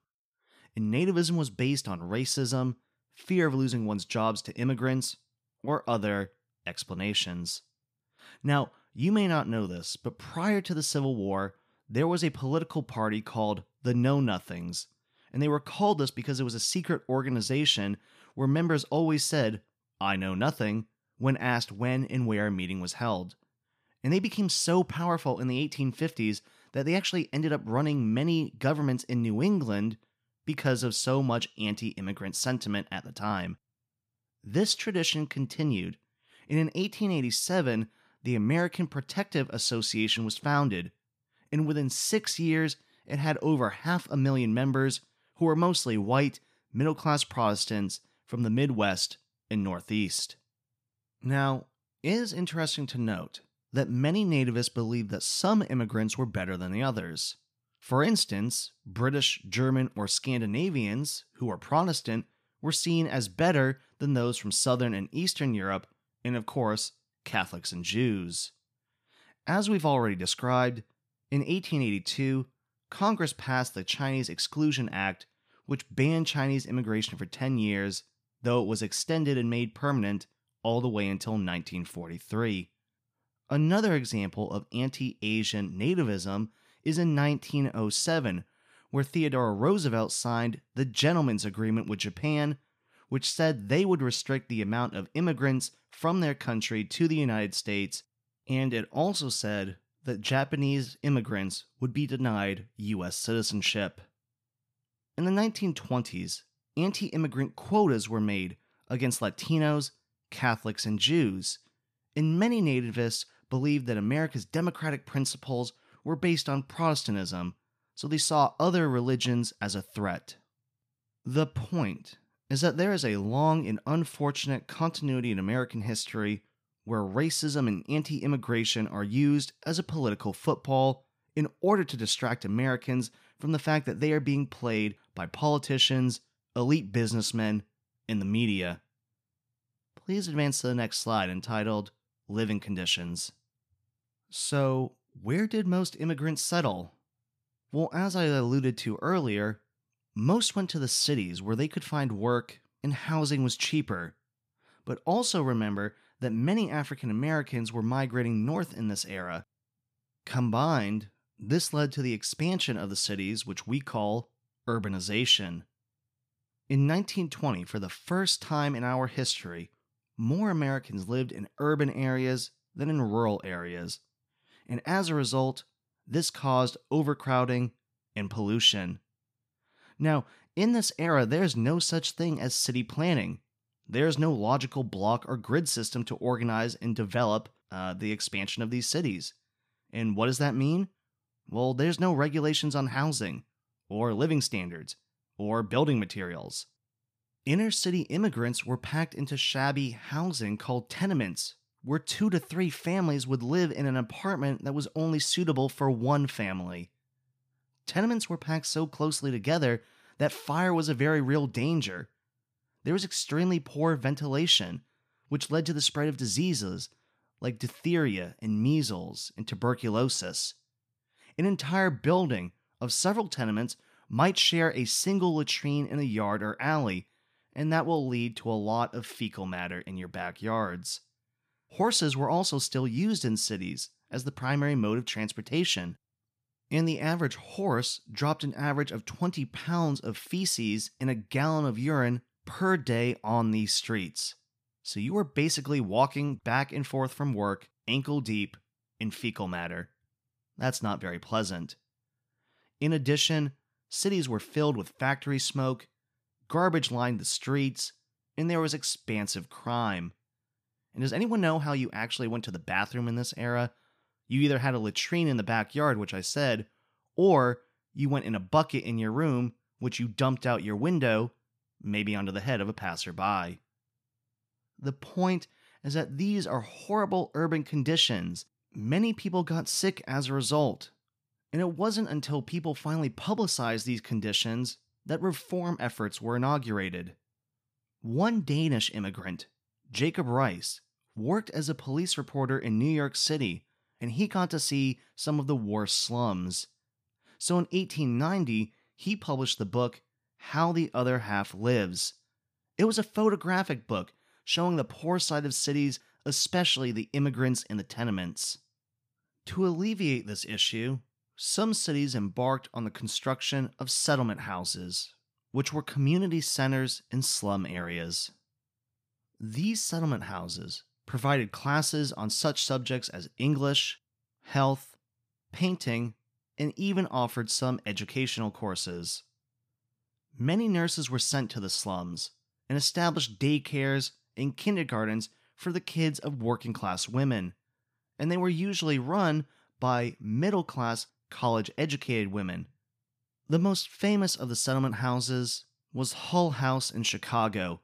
And nativism was based on racism, fear of losing one's jobs to immigrants, or other explanations. Now, you may not know this, but prior to the Civil War, there was a political party called the Know Nothings. And they were called this because it was a secret organization where members always said, I know nothing. When asked when and where a meeting was held. And they became so powerful in the 1850s that they actually ended up running many governments in New England because of so much anti immigrant sentiment at the time. This tradition continued, and in 1887, the American Protective Association was founded. And within six years, it had over half a million members who were mostly white, middle class Protestants from the Midwest and Northeast now it is interesting to note that many nativists believed that some immigrants were better than the others for instance british german or scandinavians who were protestant were seen as better than those from southern and eastern europe and of course catholics and jews. as we've already described in eighteen eighty two congress passed the chinese exclusion act which banned chinese immigration for ten years though it was extended and made permanent all the way until 1943. Another example of anti-Asian nativism is in 1907, where Theodore Roosevelt signed the Gentleman's Agreement with Japan, which said they would restrict the amount of immigrants from their country to the United States, and it also said that Japanese immigrants would be denied U.S. citizenship. In the 1920s, anti-immigrant quotas were made against Latinos, Catholics and Jews, and many nativists believed that America's democratic principles were based on Protestantism, so they saw other religions as a threat. The point is that there is a long and unfortunate continuity in American history where racism and anti immigration are used as a political football in order to distract Americans from the fact that they are being played by politicians, elite businessmen, and the media. Please advance to the next slide entitled Living Conditions. So, where did most immigrants settle? Well, as I alluded to earlier, most went to the cities where they could find work and housing was cheaper. But also remember that many African Americans were migrating north in this era. Combined, this led to the expansion of the cities, which we call urbanization. In 1920, for the first time in our history, more Americans lived in urban areas than in rural areas. And as a result, this caused overcrowding and pollution. Now, in this era, there's no such thing as city planning. There's no logical block or grid system to organize and develop uh, the expansion of these cities. And what does that mean? Well, there's no regulations on housing, or living standards, or building materials. Inner city immigrants were packed into shabby housing called tenements where two to 3 families would live in an apartment that was only suitable for one family. Tenements were packed so closely together that fire was a very real danger. There was extremely poor ventilation which led to the spread of diseases like diphtheria and measles and tuberculosis. An entire building of several tenements might share a single latrine in a yard or alley. And that will lead to a lot of fecal matter in your backyards. Horses were also still used in cities as the primary mode of transportation. And the average horse dropped an average of 20 pounds of feces in a gallon of urine per day on these streets. So you were basically walking back and forth from work, ankle deep, in fecal matter. That's not very pleasant. In addition, cities were filled with factory smoke. Garbage lined the streets, and there was expansive crime. And does anyone know how you actually went to the bathroom in this era? You either had a latrine in the backyard, which I said, or you went in a bucket in your room, which you dumped out your window, maybe onto the head of a passerby. The point is that these are horrible urban conditions. Many people got sick as a result. And it wasn't until people finally publicized these conditions. That reform efforts were inaugurated. One Danish immigrant, Jacob Rice, worked as a police reporter in New York City and he got to see some of the worst slums. So in 1890, he published the book, How the Other Half Lives. It was a photographic book showing the poor side of cities, especially the immigrants in the tenements. To alleviate this issue, some cities embarked on the construction of settlement houses, which were community centers in slum areas. These settlement houses provided classes on such subjects as English, health, painting, and even offered some educational courses. Many nurses were sent to the slums and established daycares and kindergartens for the kids of working class women, and they were usually run by middle class. College educated women. The most famous of the settlement houses was Hull House in Chicago,